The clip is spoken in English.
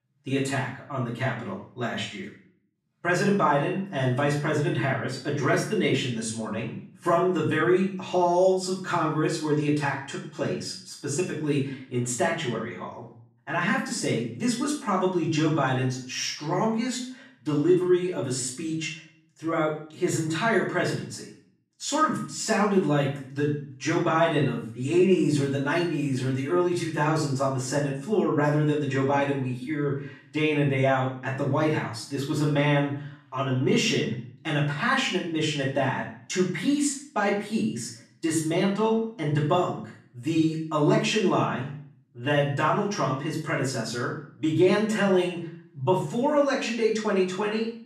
the attack on the Capitol last year. President Biden and Vice President Harris addressed the nation this morning from the very halls of Congress where the attack took place, specifically in Statuary Hall. And I have to say, this was probably Joe Biden's strongest delivery of a speech throughout his entire presidency. Sort of sounded like the Joe Biden of the 80s or the 90s or the early 2000s on the Senate floor rather than the Joe Biden we hear day in and day out at the White House. This was a man on a mission and a passionate mission at that to piece by piece dismantle and debunk the election lie that Donald Trump, his predecessor, began telling before Election Day 2020,